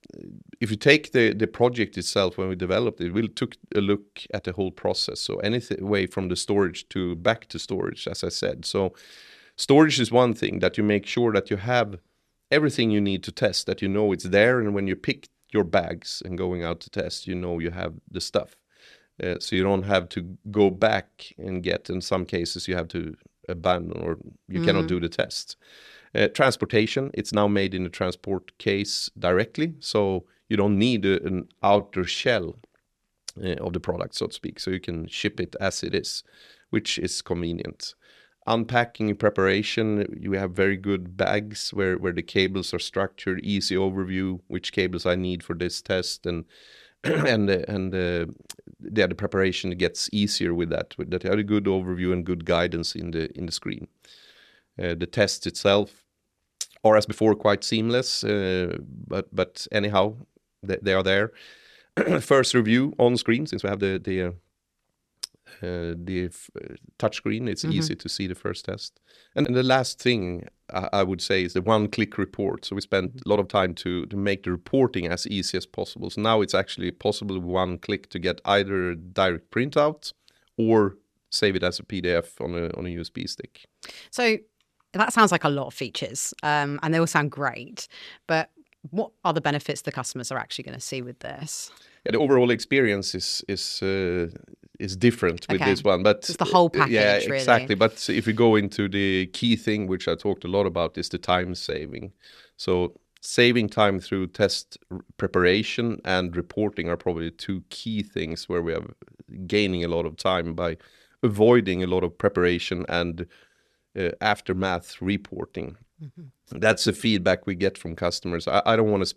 if you take the, the project itself, when we developed it, we took a look at the whole process. So, anyway, from the storage to back to storage, as I said, so storage is one thing that you make sure that you have everything you need to test. That you know it's there, and when you pick your bags and going out to test, you know you have the stuff. Uh, so you don't have to go back and get. In some cases, you have to abandon or you mm-hmm. cannot do the test. Uh, Transportation—it's now made in a transport case directly, so you don't need a, an outer shell uh, of the product, so to speak. So you can ship it as it is, which is convenient. Unpacking preparation—you have very good bags where, where the cables are structured, easy overview which cables I need for this test, and and and the uh, uh, yeah, the preparation gets easier with that. With that, you have a good overview and good guidance in the, in the screen. Uh, the tests itself are, as before, quite seamless. Uh, but but anyhow, they, they are there. first review on screen since we have the the, uh, uh, the f- uh, touch screen, it's mm-hmm. easy to see the first test. And, and the last thing I, I would say is the one-click report. So we spent mm-hmm. a lot of time to to make the reporting as easy as possible. So now it's actually possible one click to get either direct printout or save it as a pdf on a, on a usb stick. so that sounds like a lot of features, um, and they all sound great, but what are the benefits the customers are actually going to see with this? yeah, the overall experience is is, uh, is different okay. with this one, but it's the whole package. Uh, yeah, really. exactly. but if you go into the key thing, which i talked a lot about, is the time saving. so saving time through test preparation and reporting are probably two key things where we are gaining a lot of time by Avoiding a lot of preparation and uh, aftermath reporting—that's mm-hmm. the feedback we get from customers. I, I don't want to